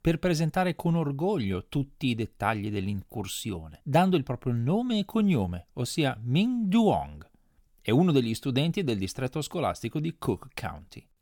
per presentare con orgoglio tutti i dettagli dell'incursione, dando il proprio nome e cognome, ossia Ming Duong. È uno degli studenti del distretto scolastico di Cook County.